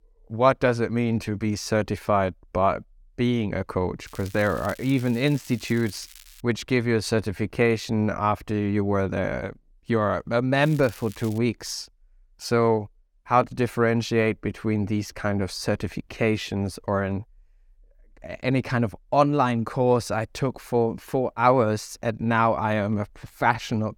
what does it mean to be certified by being a coach because there are even institutes which give you a certification after you were there, you're a member for two weeks. So, how to differentiate between these kind of certifications or in any kind of online course I took for four hours and now I am a professional